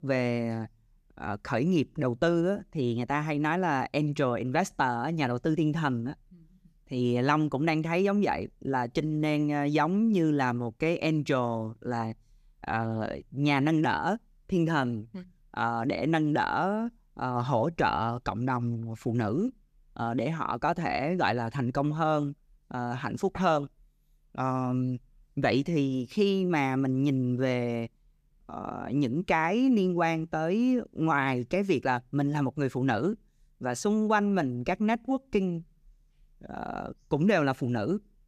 về uh, khởi nghiệp đầu tư á, thì người ta hay nói là angel investor nhà đầu tư thiên thần á thì long cũng đang thấy giống vậy là trinh đang uh, giống như là một cái angel là uh, nhà nâng đỡ thiên thần uh, để nâng đỡ uh, hỗ trợ cộng đồng phụ nữ uh, để họ có thể gọi là thành công hơn uh, hạnh phúc hơn uh, vậy thì khi mà mình nhìn về uh, những cái liên quan tới ngoài cái việc là mình là một người phụ nữ và xung quanh mình các networking Uh, cũng đều là phụ nữ